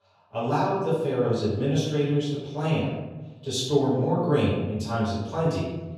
allowed the pharaoh's administrators to plan to store more grain in times of plenty